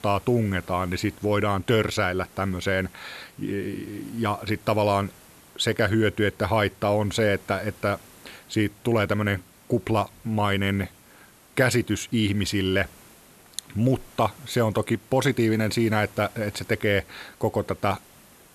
tungetaan, niin sit voidaan törsäillä tämmöiseen. Ja sit tavallaan sekä hyöty että haitta on se, että, että siitä tulee tämmöinen kuplamainen käsitys ihmisille. Mutta se on toki positiivinen siinä, että, että se tekee koko tätä